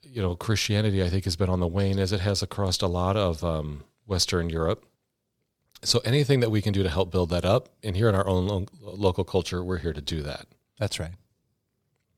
you know, Christianity, I think, has been on the wane as it has across a lot of um, Western Europe. So, anything that we can do to help build that up, and here in our own lo- local culture, we're here to do that. That's right.